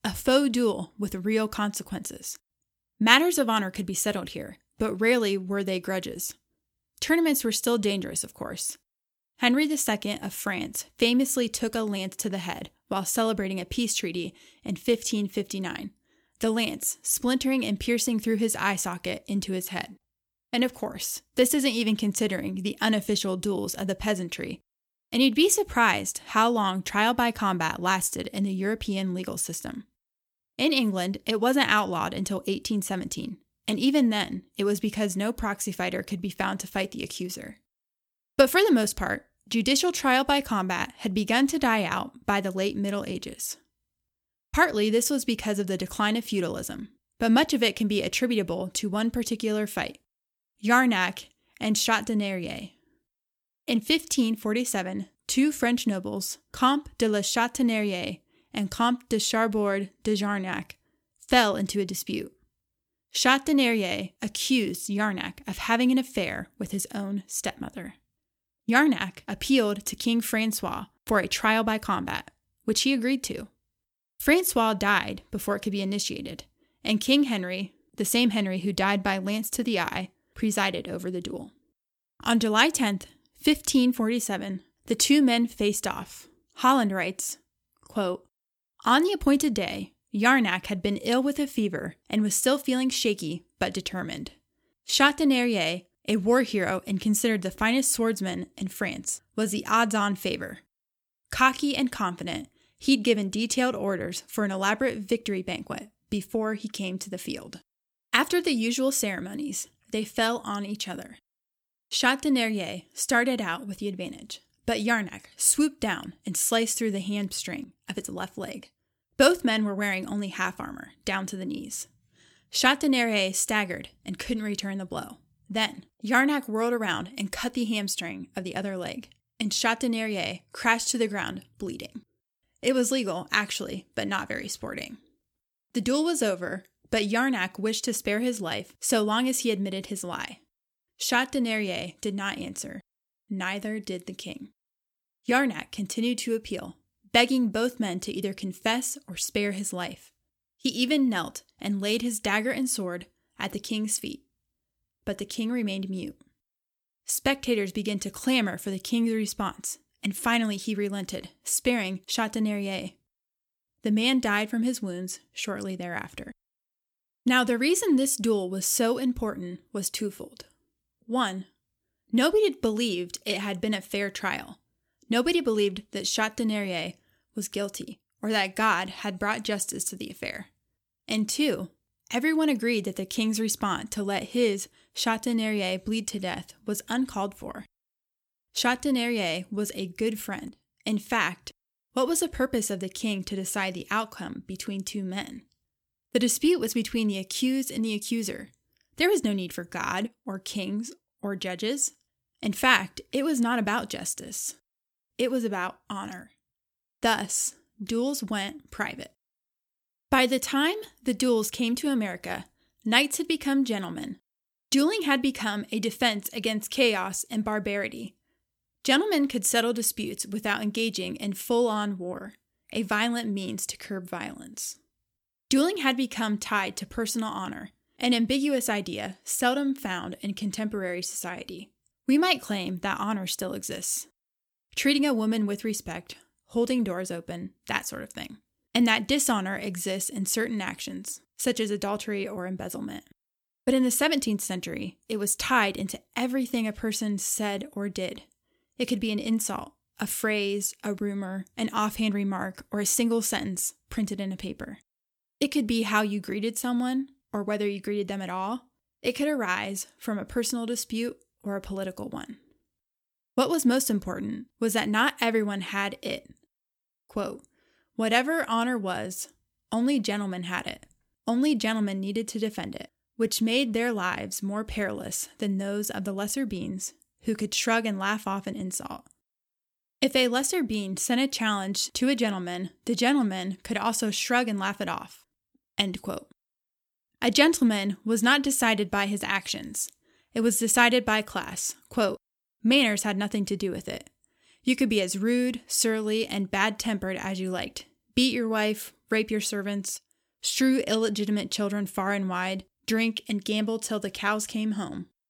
a faux duel with real consequences matters of honor could be settled here but rarely were they grudges. Tournaments were still dangerous, of course. Henry II of France famously took a lance to the head while celebrating a peace treaty in 1559, the lance splintering and piercing through his eye socket into his head. And of course, this isn't even considering the unofficial duels of the peasantry. And you'd be surprised how long trial by combat lasted in the European legal system. In England, it wasn't outlawed until 1817. And even then, it was because no proxy fighter could be found to fight the accuser. But for the most part, judicial trial by combat had begun to die out by the late Middle Ages. Partly this was because of the decline of feudalism, but much of it can be attributable to one particular fight, Jarnac and Chatenier. In fifteen forty-seven, two French nobles, Comte de la Chatenier and Comte de Charbord de Jarnac, fell into a dispute. Chatenay accused Yarnac of having an affair with his own stepmother. Yarnack appealed to King Francois for a trial by combat, which he agreed to. Francois died before it could be initiated, and King Henry, the same Henry who died by lance to the eye, presided over the duel. On July 10, 1547, the two men faced off. Holland writes, quote, "On the appointed day." Yarnac had been ill with a fever and was still feeling shaky but determined. Chateaunier, a war hero and considered the finest swordsman in France, was the odds-on favor. Cocky and confident, he'd given detailed orders for an elaborate victory banquet before he came to the field. After the usual ceremonies, they fell on each other. Chateaunier started out with the advantage, but Yarnack swooped down and sliced through the hamstring of its left leg both men were wearing only half armor down to the knees chateaunier staggered and couldn't return the blow then yarnak whirled around and cut the hamstring of the other leg and chateaunier crashed to the ground bleeding. it was legal actually but not very sporting the duel was over but yarnak wished to spare his life so long as he admitted his lie chateaunier did not answer neither did the king yarnak continued to appeal. Begging both men to either confess or spare his life, he even knelt and laid his dagger and sword at the king's feet. But the king remained mute. Spectators began to clamor for the king's response, and finally he relented, sparing Chateaunier. The man died from his wounds shortly thereafter. Now the reason this duel was so important was twofold. One, nobody believed it had been a fair trial. Nobody believed that Chateaunier was guilty, or that God had brought justice to the affair. And two, everyone agreed that the king's response to let his chateaunier bleed to death was uncalled for. Chateaunier was a good friend. In fact, what was the purpose of the king to decide the outcome between two men? The dispute was between the accused and the accuser. There was no need for God, or kings, or judges. In fact, it was not about justice. It was about honor. Thus, duels went private. By the time the duels came to America, knights had become gentlemen. Dueling had become a defense against chaos and barbarity. Gentlemen could settle disputes without engaging in full on war, a violent means to curb violence. Dueling had become tied to personal honor, an ambiguous idea seldom found in contemporary society. We might claim that honor still exists. Treating a woman with respect, Holding doors open, that sort of thing. And that dishonor exists in certain actions, such as adultery or embezzlement. But in the 17th century, it was tied into everything a person said or did. It could be an insult, a phrase, a rumor, an offhand remark, or a single sentence printed in a paper. It could be how you greeted someone or whether you greeted them at all. It could arise from a personal dispute or a political one. What was most important was that not everyone had it. Quote, whatever honor was, only gentlemen had it. Only gentlemen needed to defend it, which made their lives more perilous than those of the lesser beings who could shrug and laugh off an insult. If a lesser being sent a challenge to a gentleman, the gentleman could also shrug and laugh it off. End quote. A gentleman was not decided by his actions, it was decided by class. Quote, Manners had nothing to do with it. You could be as rude, surly, and bad-tempered as you liked. Beat your wife, rape your servants, strew illegitimate children far and wide, drink and gamble till the cows came home,